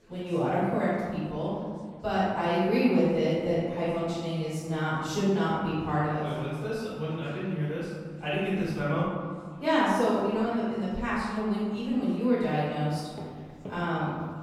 when you autocorrect people but i agree with it that high functioning is not should not be part of wait what's this when i didn't hear this i didn't get this memo yeah so you know in the in the past you know when even when you were diagnosed um